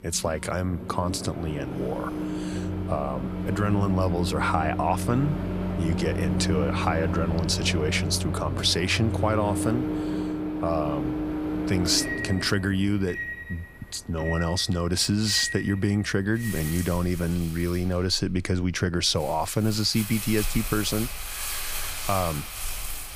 it's like i'm constantly in war um, adrenaline levels are high often you get into a high adrenaline situations through conversation quite often um, things can trigger you that no one else notices that you're being triggered and you don't even really notice it because we trigger so often as a CPTSD person um,